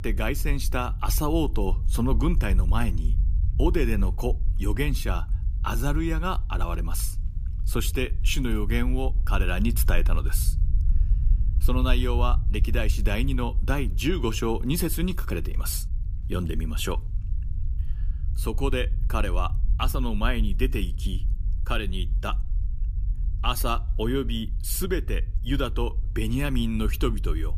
て凱旋した朝王とその軍隊の前に、オデレの子、予言者、アザルヤが現れます。そして、主の予言を彼らに伝えたのです。その内容は、歴代史第2の第15章2節に書かれています。読んでみましょう。そこで彼は、朝の前に出て行き、彼に言った。朝、および、すべて、ユダとベニヤミンの人々よ